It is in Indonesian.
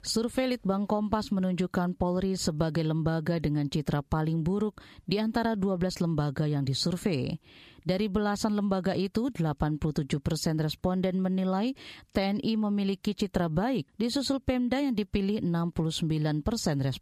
Survei Litbang Kompas menunjukkan Polri sebagai lembaga dengan citra paling buruk di antara 12 lembaga yang disurvei. Dari belasan lembaga itu, 87 persen responden menilai TNI memiliki citra baik di susul Pemda yang dipilih 69 persen